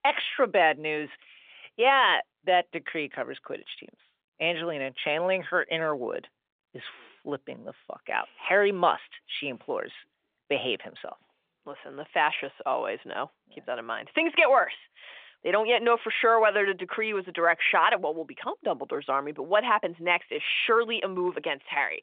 extra bad news. Yeah, that decree covers Quidditch teams. Angelina channeling her inner wood. Is flipping the fuck out. Harry must, she implores, behave himself. Listen, the fascists always know. Yeah. Keep that in mind. Things get worse. They don't yet know for sure whether the decree was a direct shot at what will become Dumbledore's army. But what happens next is surely a move against Harry.